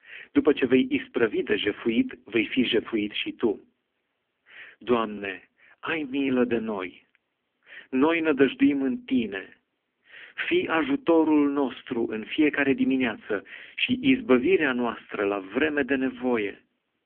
După ce vei isprăvi de jefuit, vei fi jefuit și tu. Doamne, ai milă de noi. Noi nădăjduim în tine. Fii ajutorul nostru în fiecare dimineață și izbăvirea noastră la vreme de nevoie.